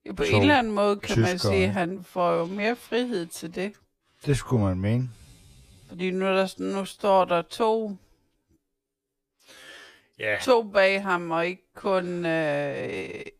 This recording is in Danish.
ja, På en eller anden måde kan tysker, man sige, ja. han får jo mere frihed til det. Det skulle man mene. Fordi nu, der, nu står der to, ja. to bag ham, og ikke kun